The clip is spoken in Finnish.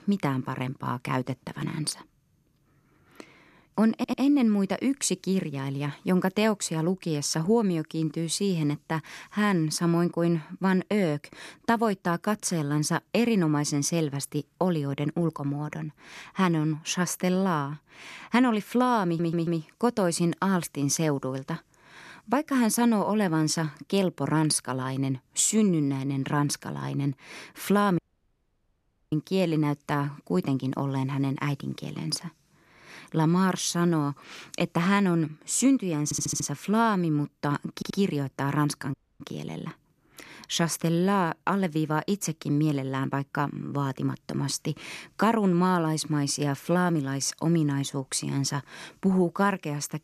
mitään parempaa käytettävänänsä. On ennen muita yksi kirjailija, jonka teoksia lukiessa huomio kiintyy siihen, että hän samoin kuin Van öök tavoittaa katseellansa erinomaisen selvästi olioiden ulkomuodon. Hän on sastellaa. Hän oli flaami kotoisin Aalstin seuduilta. Vaikka hän sanoo olevansa kelpo ranskalainen, synnynnäinen ranskalainen, Flaamin kieli näyttää kuitenkin olleen hänen äidinkielensä. Lamar sanoo, että hän on syntyjänsä Flaami, mutta kirjoittaa ranskan kielellä. Chastella alleviivaa itsekin mielellään vaikka vaatimattomasti. Karun maalaismaisia flaamilaisominaisuuksiansa puhuu karkeasta